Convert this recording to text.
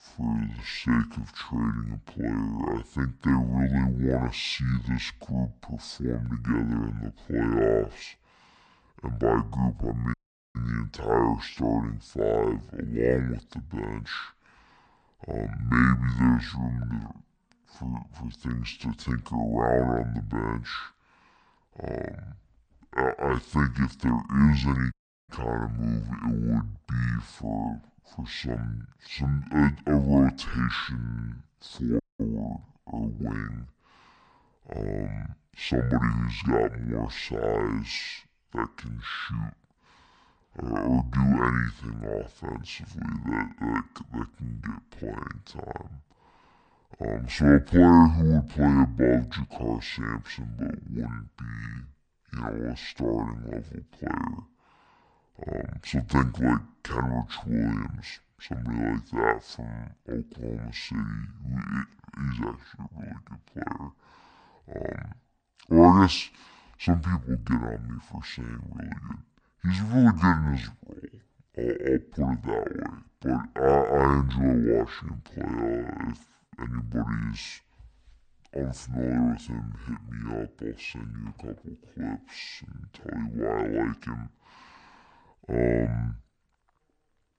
for the sake of trading a player. I think they really want to see this group perform together in the playoffs. and by group, I mean the entire starting five along with the bench. Um, maybe there's room to, for, for things to tinker around on the bench. Um, I think if there is any kind of move, it would be for, for some, some a, a rotation forward or wing. Um, somebody who's got more size that can shoot or do anything offensively that, that, that can get playing time. Um, so a player who would play above Jakar Sampson but wouldn't be, you know, a starting level player. Um, so think like Kenrich Williams, somebody like that from Oklahoma City. Who he's actually a really good player. Um, or I guess some people get on me for saying really good. He's really good in his role. I'll, I'll put it that way. But I, I enjoy watching him play. Uh, if anybody is unfamiliar with him, hit me up. I'll send you a couple clips and tell you why I like him. Um,